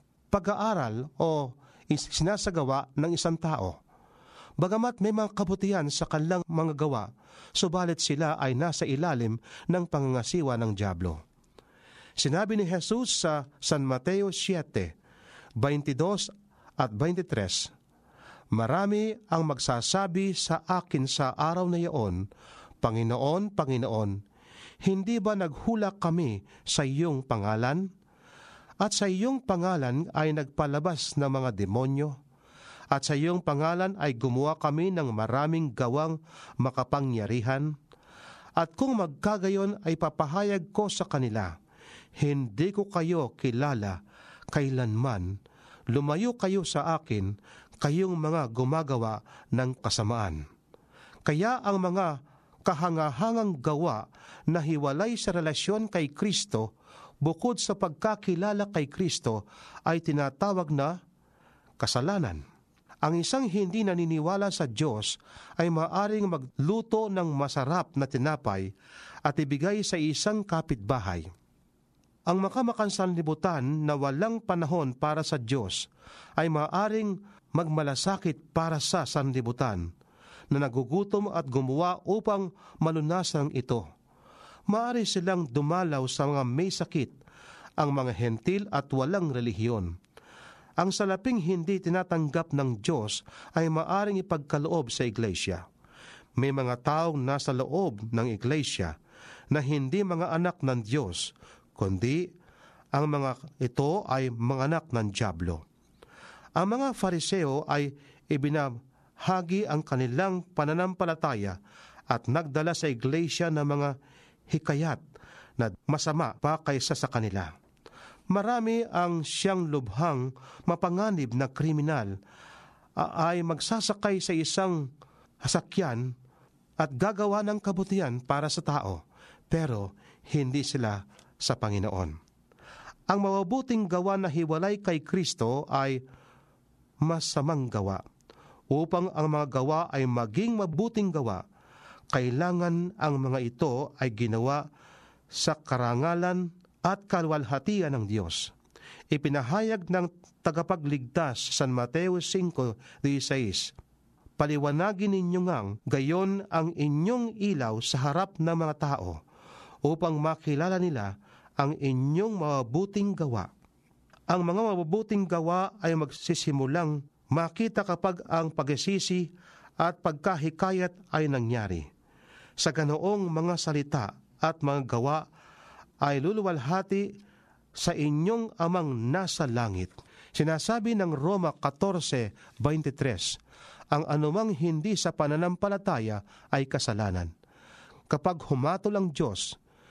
pag-aaral o sinasagawa ng isang tao. Bagamat may mga kabutihan sa kanilang mga gawa, subalit sila ay nasa ilalim ng pangangasiwa ng Diablo. Sinabi ni Jesus sa San Mateo 7, 22 at 23, Marami ang magsasabi sa akin sa araw na iyon, Panginoon, Panginoon, hindi ba naghulak kami sa iyong pangalan? at sa iyong pangalan ay nagpalabas na mga demonyo, at sa iyong pangalan ay gumawa kami ng maraming gawang makapangyarihan, at kung magkagayon ay papahayag ko sa kanila, hindi ko kayo kilala kailanman, lumayo kayo sa akin kayong mga gumagawa ng kasamaan. Kaya ang mga kahangahangang gawa na hiwalay sa relasyon kay Kristo, bukod sa pagkakilala kay Kristo ay tinatawag na kasalanan. Ang isang hindi naniniwala sa Diyos ay maaring magluto ng masarap na tinapay at ibigay sa isang kapitbahay. Ang sa libutan na walang panahon para sa Diyos ay maaring magmalasakit para sa sanlibutan na nagugutom at gumawa upang malunasan ito. Maari silang dumalaw sa mga may sakit, ang mga hentil at walang relihiyon. Ang salaping hindi tinatanggap ng Diyos ay maaring ipagkaloob sa iglesia. May mga tao na sa loob ng iglesia na hindi mga anak ng Diyos, kundi ang mga ito ay mga anak ng Diyablo. Ang mga fariseo ay ibinahagi ang kanilang pananampalataya at nagdala sa iglesia ng mga hikayat na masama pa kaysa sa kanila. Marami ang siyang lubhang mapanganib na kriminal ay magsasakay sa isang hasakyan at gagawa ng kabutian para sa tao, pero hindi sila sa Panginoon. Ang mawabuting gawa na hiwalay kay Kristo ay masamang gawa. Upang ang mga gawa ay maging mabuting gawa, kailangan ang mga ito ay ginawa sa karangalan at kalwalhatian ng Diyos. Ipinahayag ng tagapagligtas San Mateo 5.16 Paliwanagin ninyo ngang gayon ang inyong ilaw sa harap ng mga tao upang makilala nila ang inyong mabuting gawa. Ang mga mabuting gawa ay magsisimulang makita kapag ang pagsisi at pagkahikayat ay nangyari sa ganoong mga salita at mga gawa ay luluwalhati sa inyong amang nasa langit. Sinasabi ng Roma 14.23, ang anumang hindi sa pananampalataya ay kasalanan. Kapag humatol ang Diyos,